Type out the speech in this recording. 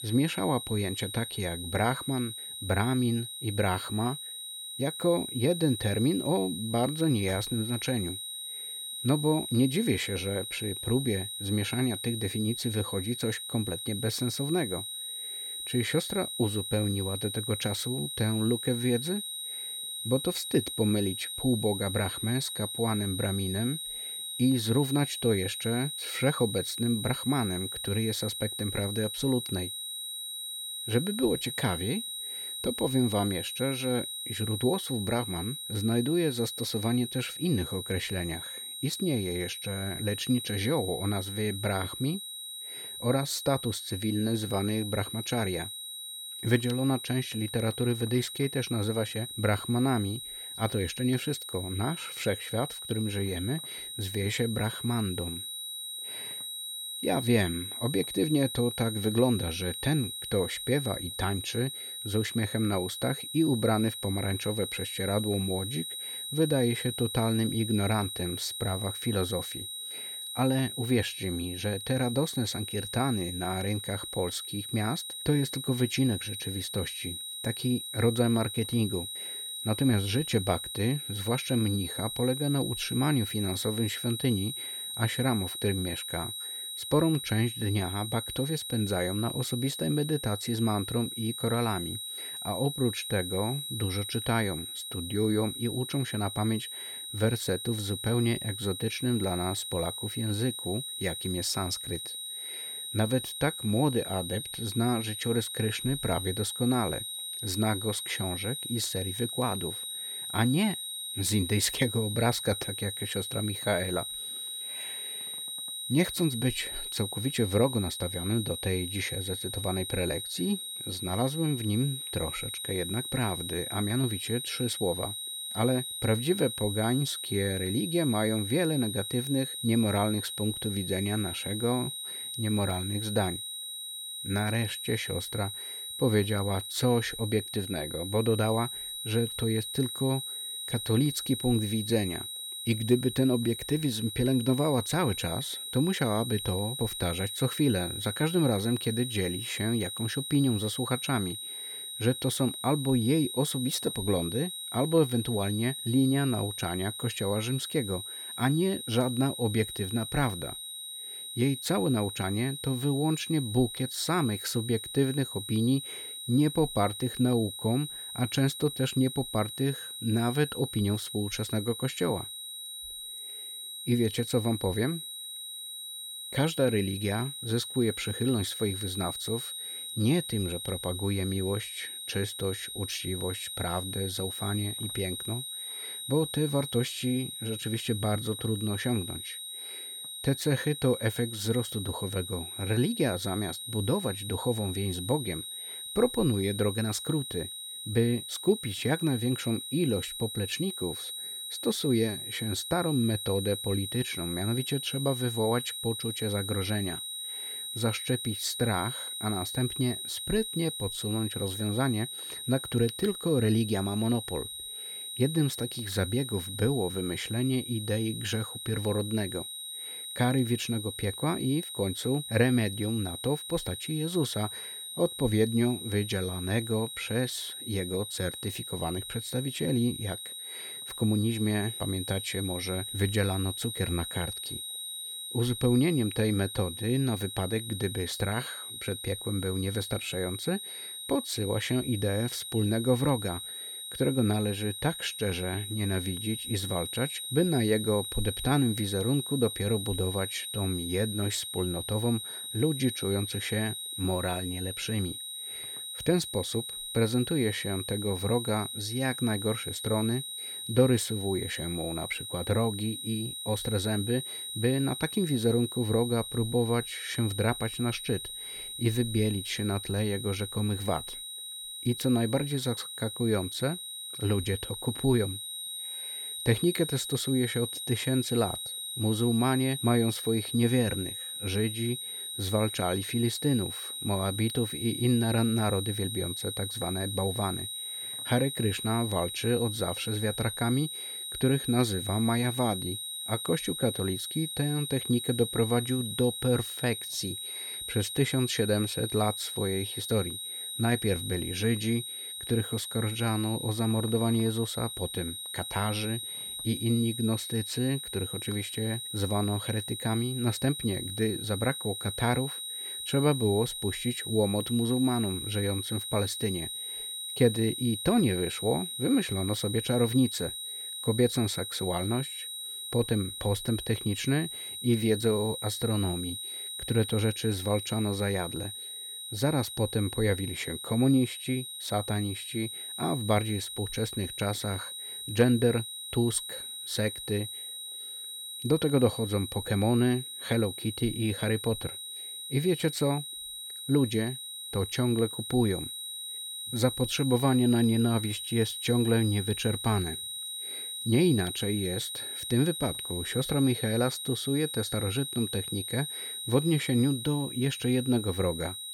zmieszała pojęcia takie jak Brahman, Brahmin i Brahma jako jeden termin o bardzo niejasnym znaczeniu. No bo nie dziwię się, że przy próbie zmieszania tych definicji wychodzi coś kompletnie bezsensownego. Czy siostra uzupełniła do tego czasu tę lukę w wiedzy? Bo to wstyd pomylić półboga brachmę z kapłanem Brahminem. I zrównać to jeszcze z wszechobecnym Brahmanem, który jest aspektem prawdy absolutnej. Żeby było ciekawiej, to powiem Wam jeszcze, że źródło słów Brahman znajduje zastosowanie też w innych określeniach. Istnieje jeszcze lecznicze zioło o nazwie Brahmi oraz status cywilny zwany Brahmacharia. Wydzielona część literatury wydyjskiej też nazywa się Brahmanami, a to jeszcze nie wszystko. Nasz wszechświat, w którym żyjemy, zwie się Brahmandum. Ja wiem, obiektywnie to tak wygląda, że ten, kto śpiewa i tańczy z uśmiechem na ustach i ubrany w pomarańczowe prześcieradło młodzik, wydaje się totalnym ignorantem w sprawach filozofii. Ale uwierzcie mi, że te radosne sankiertany na rynkach polskich miast to jest tylko wycinek rzeczywistości, taki rodzaj marketingu. Natomiast życie Bakty, zwłaszcza mnicha, polega na utrzymaniu finansowym świątyni, aś ramo, w którym mieszka. Sporą część dnia baktowie spędzają na osobistej medytacji z mantrą i koralami, a oprócz tego dużo czytają, studiują i uczą się na pamięć wersetów zupełnie egzotycznym dla nas Polaków języku, jakim jest sanskryt. Nawet tak młody adept zna życiorys Kryszny prawie doskonale. Zna go z książek i serii wykładów, a nie z indyjskiego obrazka, tak jak siostra Michaela. Nie chcąc być całkowicie wrogo nastawionym do tej dzisiaj zacytowanej prelekcji, znalazłem w nim troszeczkę jednak prawdy, a mianowicie trzy słowa: Ale prawdziwe pogańskie religie mają wiele negatywnych, niemoralnych z punktu widzenia naszego niemoralnych zdań. Nareszcie siostra powiedziała coś obiektywnego, bo dodała, że to jest tylko katolicki punkt widzenia. I gdyby ten obiektywizm pielęgnowała cały czas, to musiałaby to powtarzać co chwilę, za każdym razem, kiedy dzieli się jakąś opinią ze słuchaczami, że to są albo jej osobiste poglądy, albo ewentualnie linia nauczania Kościoła Rzymskiego, a nie żadna obiektywna prawda. Jej całe nauczanie to wyłącznie bukiet samych subiektywnych opinii, niepopartych nauką, a często też niepopartych nawet opinią współczesnego Kościoła. I wiecie, co wam powiem? Każda religia zyskuje przychylność swoich wyznawców, nie tym, że propaguje miłość, czystość, uczciwość, prawdę, zaufanie i piękno, bo te wartości rzeczywiście bardzo trudno osiągnąć. Te cechy to efekt wzrostu duchowego. Religia zamiast budować duchową więź z Bogiem, proponuje drogę na skróty, by skupić jak największą ilość popleczników. Stosuje się starą metodę polityczną, mianowicie trzeba wywołać poczucie zagrożenia, zaszczepić strach, a następnie sprytnie podsunąć rozwiązanie, na które tylko religia ma monopol. Jednym z takich zabiegów było wymyślenie idei grzechu pierworodnego, kary wiecznego piekła i w końcu remedium na to w postaci Jezusa. Odpowiednio wydzielanego przez jego certyfikowanych przedstawicieli, jak w komunizmie, pamiętacie, może wydzielano cukier na kartki. Uzupełnieniem tej metody, na wypadek gdyby strach przed piekłem był niewystarczający, podsyła się ideę wspólnego wroga, którego należy tak szczerze nienawidzić i zwalczać, by na jego podeptanym wizerunku dopiero budować tą jedność wspólnotową ludzi czujących się Moralnie lepszymi. W ten sposób prezentuje się tego wroga z jak najgorszej strony, dorysowuje się mu na przykład rogi i ostre zęby, by na takim wizerunku wroga próbować się wdrapać na szczyt i wybielić się na tle jego rzekomych wad. I co najbardziej zaskakujące, ludzie to kupują. Technikę tę stosuje się od tysięcy lat. Muzułmanie mają swoich niewiernych, Żydzi zwalczali Filistynów, Moabitów i inne narody wielbiące tak zwane bałwany. Hare Krishna walczy od zawsze z wiatrakami, których nazywa Majawadi. A Kościół katolicki tę technikę doprowadził do perfekcji przez 1700 lat swojej historii. Najpierw byli Żydzi, których oskarżano o zamordowanie Jezusa, potem Katarzy i inni gnostycy, których oczywiście zwano heretykami. Następnie, gdy zabrakło Katarów, trzeba było spuścić łomot muzułmanom żyjącym w Palestynie. Kiedy i to nie wyszło, wymyślono sobie czarownicę, kobiecą seksualność. Potem postęp techniczny i wiedza o astronomii, które to rzeczy zwalczano za jadle. Zaraz potem pojawili się komuniści, sataniści, a w bardziej współczesnych czasach gender, tusk, sekty. Do tego dochodzą pokemony, Hello Kitty i Harry Potter. I wiecie co? Ludzie to ciągle kupują. Zapotrzebowanie na nienawiść jest ciągle niewyczerpane. Nie inaczej jest, w tym wypadku siostra Michaela stosuje tę starożytną technikę w odniesieniu do jeszcze jednego wroga,